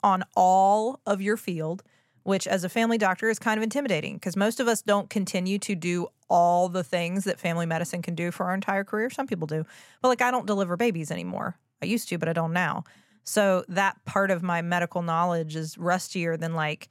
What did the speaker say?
on all of your field, which as a family doctor is kind of intimidating cuz most of us don't continue to do all the things that family medicine can do for our entire career. Some people do, but like I don't deliver babies anymore. I used to, but I don't now. So that part of my medical knowledge is rustier than like